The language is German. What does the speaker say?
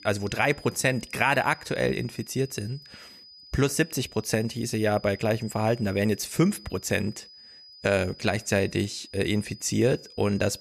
also wo 3% gerade aktuell infiziert sind, plus 70% hieße ja bei gleichem Verhalten, da werden jetzt fünf 5% gleichzeitig infiziert und das